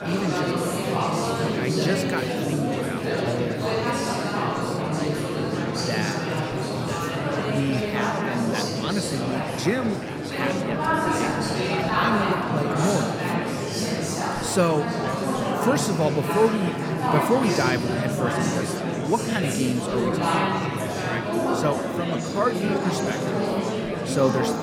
even just villainous, like I just got to thinking about all of the different card games, right? That that we have, and that honestly we Jim has yet to play, and I need to play more of. so First of all, before we before we dive headfirst into this, what kind of games are we talking about here? All right. So from a card game perspective, so there's